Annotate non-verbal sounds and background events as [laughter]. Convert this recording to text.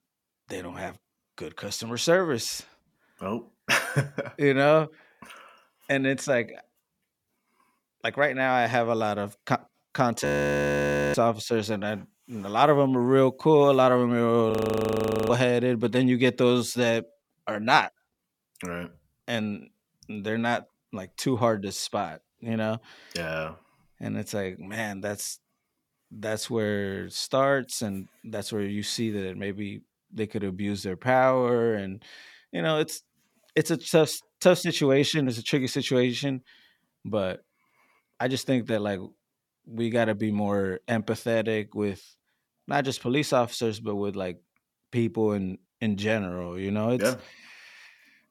they don't have good customer service. Oh. [laughs] you know, and it's like like right now I have a lot of co- contact police officers and, I, and a lot of them are real cool, a lot of them are level headed, but then you get those that are not. Right. And they're not like too hard to spot, you know? Yeah. And it's like, man, that's that's where it starts and that's where you see that maybe they could abuse their power. And you know, it's it's a tough tough situation. It's a tricky situation. But I just think that like we gotta be more empathetic with not just police officers, but with like people in in general you know it's